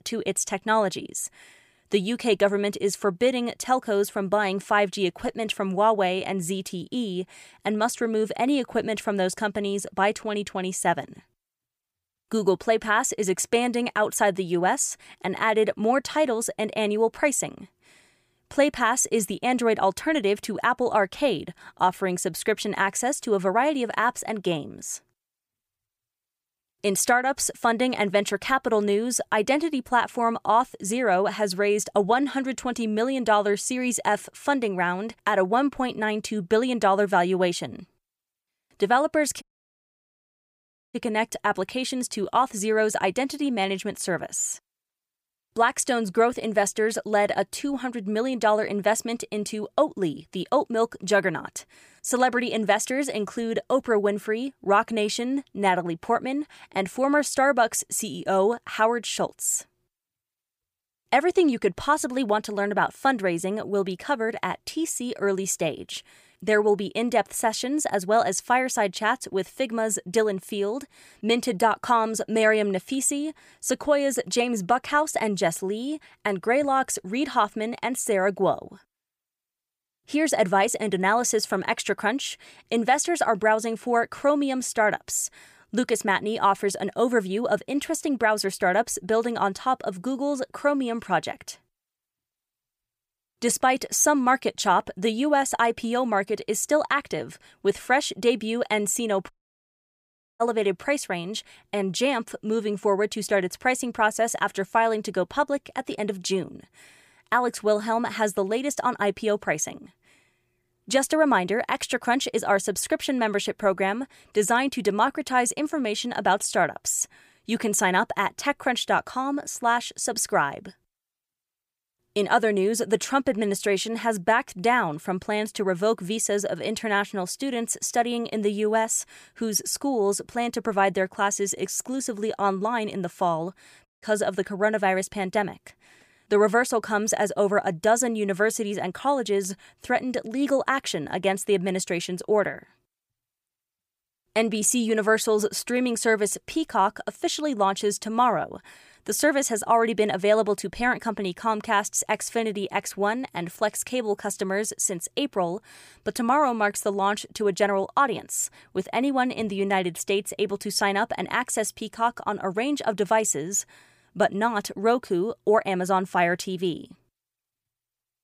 to its technologies. The UK government is forbidding telcos from buying 5G equipment from Huawei and ZTE and must remove any equipment from those companies by 2027. Google Play Pass is expanding outside the US and added more titles and annual pricing. Play Pass is the Android alternative to Apple Arcade, offering subscription access to a variety of apps and games. In startups, funding, and venture capital news, identity platform Auth0 has raised a $120 million Series F funding round at a $1.92 billion valuation. Developers can to connect applications to Auth0's identity management service. Blackstone's growth investors led a $200 million investment into Oatly, the oat milk juggernaut. Celebrity investors include Oprah Winfrey, Rock Nation, Natalie Portman, and former Starbucks CEO Howard Schultz. Everything you could possibly want to learn about fundraising will be covered at TC Early Stage. There will be in depth sessions as well as fireside chats with Figma's Dylan Field, Minted.com's Mariam Nafisi, Sequoia's James Buckhouse and Jess Lee, and Greylock's Reid Hoffman and Sarah Guo. Here's advice and analysis from ExtraCrunch investors are browsing for Chromium Startups. Lucas Matney offers an overview of interesting browser startups building on top of Google's Chromium project. Despite some market chop, the US IPO market is still active, with fresh debut and Encino pricing elevated price range, and Jamf moving forward to start its pricing process after filing to go public at the end of June. Alex Wilhelm has the latest on IPO pricing. Just a reminder, ExtraCrunch is our subscription membership program designed to democratize information about startups. You can sign up at TechCrunch.com/slash subscribe. In other news, the Trump administration has backed down from plans to revoke visas of international students studying in the US, whose schools plan to provide their classes exclusively online in the fall because of the coronavirus pandemic the reversal comes as over a dozen universities and colleges threatened legal action against the administration's order nbc universal's streaming service peacock officially launches tomorrow the service has already been available to parent company comcast's xfinity x1 and flex cable customers since april but tomorrow marks the launch to a general audience with anyone in the united states able to sign up and access peacock on a range of devices but not Roku or Amazon Fire TV.